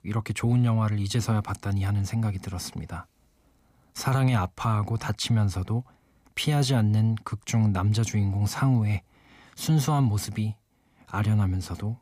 이렇게 좋은 영화를 이제서야 봤다니 하는 생각이 들었습니다. 사랑에 아파하고 다치면서도 피하지 않는 극중 남자 주인공 상우의 순수한 모습이 아련하면서도